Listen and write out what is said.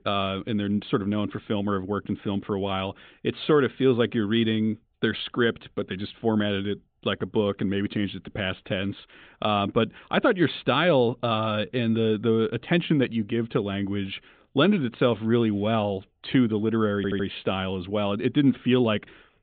uh, and they're sort of known for film or have worked in film for a while, it sort of feels like you're reading their script, but they just formatted it like a book and maybe changed it to past tense. Uh, but I thought your style uh, and the, the attention that you give to language. Lended itself really well to the literary style as well. It, it didn't feel like